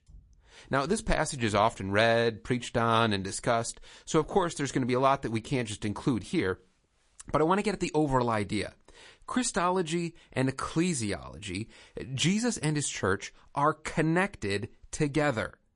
Now, this passage is often read, preached on, and discussed, so of course there's going to be a lot that we can't just include here. But I want to get at the overall idea. Christology and ecclesiology, Jesus and his church, are connected together.